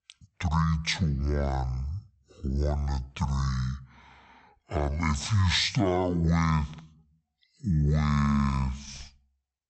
Three to one or one to three. Um, if you start with with